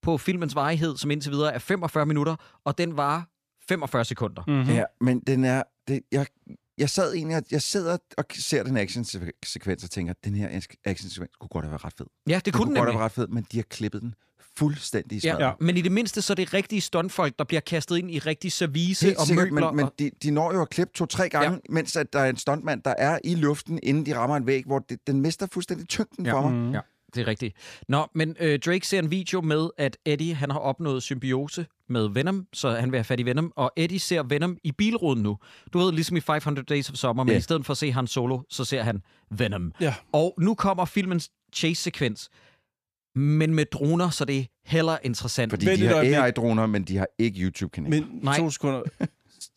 på filmens varighed, som indtil videre er 45 minutter, og den var 45 sekunder. Mm-hmm. Ja, men den er det, jeg jeg sad egentlig jeg, jeg sidder og ser den action og tænker, at den her actionsekvens kunne godt have været ret fed. Ja, det den kunne den kunne godt have været ret fed, men de har klippet den fuldstændig smadret. Ja, ja, men i det mindste så er det rigtige stuntfolk der bliver kastet ind i rigtige service Helt sikkert, og møbler. Men, men og... De, de når jo at klippe to tre gange, ja. mens at der er en stuntmand der er i luften inden de rammer en væg, hvor de, den mister fuldstændig tyngden ja, for. Mm, mig. Ja. Det er rigtigt. Nå, men øh, Drake ser en video med, at Eddie han har opnået symbiose med Venom, så han vil have fat i Venom, og Eddie ser Venom i bilruden nu. Du ved, ligesom i 500 Days of Summer, men yeah. i stedet for at se han solo, så ser han Venom. Ja. Yeah. Og nu kommer filmens chase-sekvens, men med droner, så det er heller interessant. Fordi de har AI-droner, men de har ikke YouTube-kanaler. sekunder.